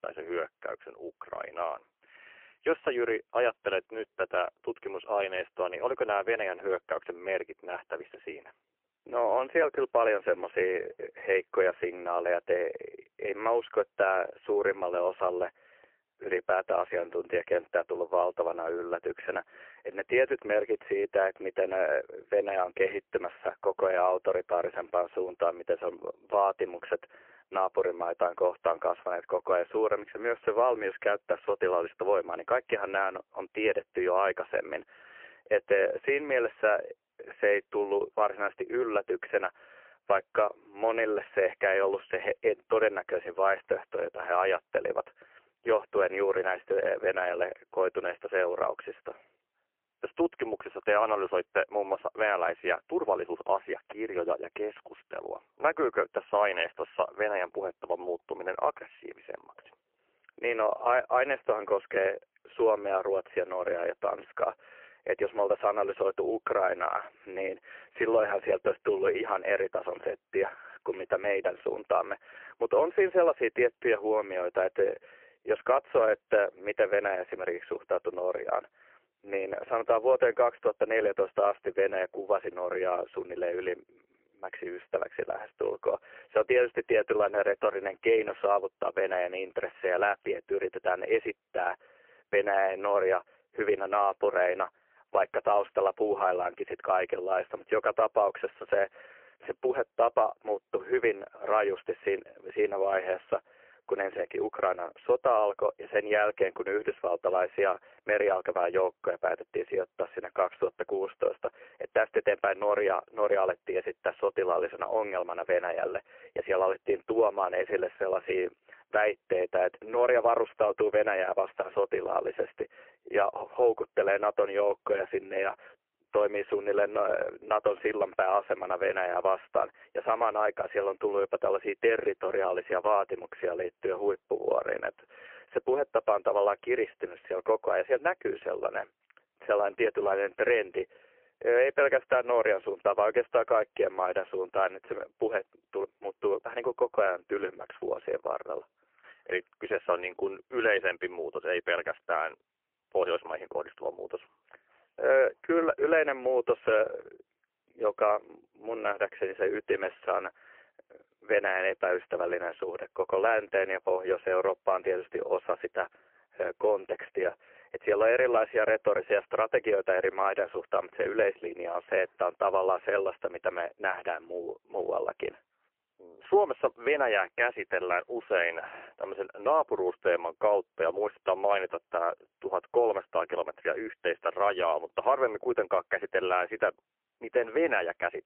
hyökkäyksen Ukrainaan. Jos sä, Jyri, ajattelet nyt tätä tutkimusaineistoa, niin oliko nämä Venäjän hyökkäyksen merkit nähtävissä siinä? No on siellä kyllä paljon semmoisia heikkoja signaaleja. Että ei, en mä usko, että suurimmalle osalle ylipäätään asiantuntijakenttää tulla valtavana yllätyksenä. Että ne tietyt merkit siitä, että miten Venäjä on kehittymässä koko ajan autoritaarisempaan suuntaan, miten se on vaatimukset naapurimaitaan kohtaan kasvaneet koko ajan suuremmiksi, ja myös se valmius käyttää sotilaallista voimaa, niin kaikkihan nämä on tiedetty jo aikaisemmin. Että siinä mielessä... Se ei tullut varsinaisesti yllätyksenä, vaikka monelle se ehkä ei ollut se he todennäköisin vaihtoehto, jota he ajattelivat, johtuen juuri näistä Venäjälle koituneista seurauksista. Tässä tutkimuksessa te analysoitte muun mm. muassa venäläisiä turvallisuusasiakirjoja ja keskustelua. Näkyykö tässä aineistossa Venäjän puhettavan muuttuminen aggressiivisemmaksi? Niin, no a- aineistohan koskee... Suomea, Ruotsia, Norjaa ja Tanskaa. Että jos me oltaisiin analysoitu Ukrainaa, niin silloinhan sieltä olisi tullut ihan eri tason settiä kuin mitä meidän suuntaamme. Mutta on siinä sellaisia tiettyjä huomioita, että jos katsoo, että miten Venäjä esimerkiksi suhtautuu Norjaan, niin sanotaan vuoteen 2014 asti Venäjä kuvasi Norjaa suunnilleen ylimmäksi ystäväksi lähestulkoon. Se on tietysti tietynlainen retorinen keino saavuttaa Venäjän intressejä läpi, että yritetään esittää Venäjä ja Norja hyvinä naapureina, vaikka taustalla puuhaillaankin sit kaikenlaista, mutta joka tapauksessa se, se puhetapa muuttu hyvin rajusti siinä vaiheessa, kun ensinnäkin Ukrainan sota alkoi ja sen jälkeen, kun yhdysvaltalaisia merialkavaa joukkoja päätettiin sijoittaa sinne 2016. Että tästä eteenpäin Norja, Norja alettiin esittää sotilaallisena ongelmana Venäjälle ja siellä alettiin tuomaan esille sellaisia väitteitä, että Norja varustautuu Venäjää vastaan sotilaallisesti ja houkuttelee Naton joukkoja sinne ja Toimii suunnilleen Naton sillanpääasemana Venäjää vastaan. Ja samaan aikaan siellä on tullut jopa tällaisia territoriaalisia vaatimuksia liittyen huippuvuoriin. Et se puhetapa on tavallaan kiristynyt siellä koko ajan. Ja siellä näkyy sellainen, sellainen tietynlainen trendi. Ei pelkästään Norjan suuntaan, vaan oikeastaan kaikkien maiden suuntaan. Että se puhe muuttuu vähän niin kuin koko ajan tylymmäksi vuosien varrella. Eli kyseessä on niin kuin yleisempi muutos, ei pelkästään Pohjoismaihin kohdistuva muutos. Kyllä yleinen muutos, joka mun nähdäkseni se ytimessä on Venäjän epäystävällinen suhde koko länteen ja pohjois-Eurooppaan tietysti osa sitä kontekstia. Että siellä on erilaisia retorisia strategioita eri maiden suhtaan, mutta se yleislinja on se, että on tavallaan sellaista, mitä me nähdään muuallakin. Suomessa Venäjää käsitellään usein tämmöisen naapuruusteeman kautta ja muistetaan mainita tämä 1300 kilometriä yhteistä rajaa, mutta harvemmin kuitenkaan käsitellään sitä, miten Venäjä